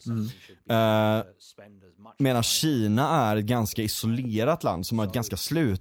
Uh, medan Kina är ett ganska isolerat land som har ett ganska